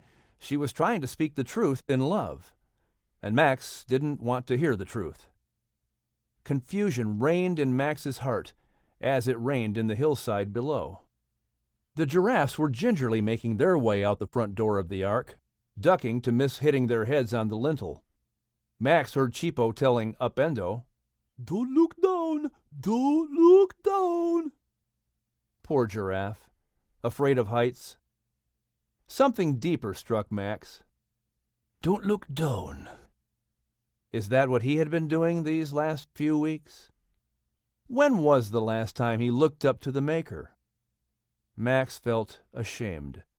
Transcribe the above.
she was trying to speak the truth in love and max didn't want to hear the truth. confusion reigned in max's heart as it reigned in the hillside below the giraffes were gingerly making their way out the front door of the ark ducking to miss hitting their heads on the lintel max heard chipo telling upendo do not look down do not look down. Poor Giraffe, afraid of heights. Something deeper struck Max. Don't look down. Is that what he had been doing these last few weeks? When was the last time he looked up to the Maker? Max felt ashamed.